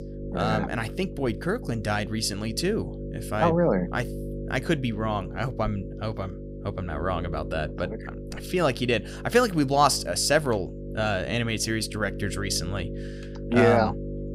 um, yeah. and I think Boyd Kirkland died recently too. If I, oh really? I th- I could be wrong. I hope I'm I hope I'm hope I'm not wrong about that. But I feel like he did. I feel like we've lost uh, several uh, anime series directors recently. Yeah, um,